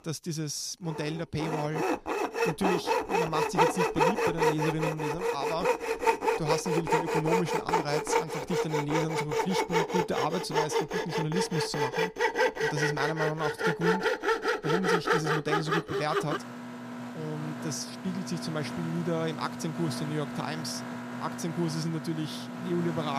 dass dieses Modell der Paywall, natürlich, man macht sich jetzt nicht beliebt bei den Leserinnen und Lesern, aber du hast natürlich den ökonomischen Anreiz, einfach dich deinen Lesern zu verpflichten, gute Arbeit zu leisten, guten Journalismus zu machen. Und das ist meiner Meinung nach der Grund, warum sich dieses Modell so gut bewährt hat. Und das spiegelt sich zum Beispiel nieder im Aktienkurs der New York Times. Aktienkurse sind natürlich